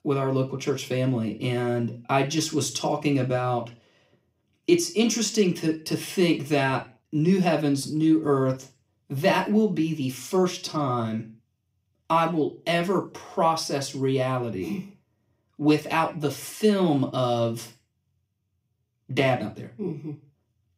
with our local church family, and I just was talking about it's interesting to to think that new heavens new earth that will be the first time I will ever process reality without the film of dad not there mm-hmm.